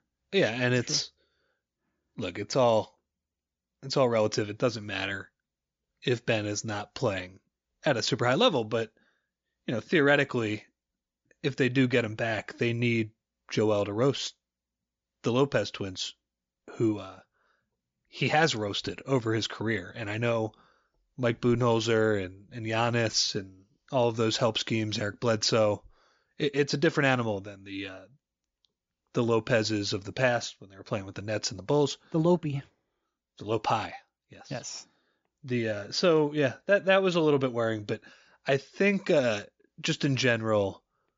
Yeah, and that's it's true. look, it's all. It's all relative. It doesn't matter if Ben is not playing at a super high level, but you know theoretically, if they do get him back, they need Joel to roast the Lopez twins, who uh he has roasted over his career. And I know Mike Budenholzer and, and Giannis and all of those help schemes. Eric Bledsoe. It, it's a different animal than the uh the Lopez's of the past when they were playing with the Nets and the Bulls. The Lopey. The low pie, yes. Yes. The uh, so yeah, that that was a little bit worrying. but I think uh, just in general,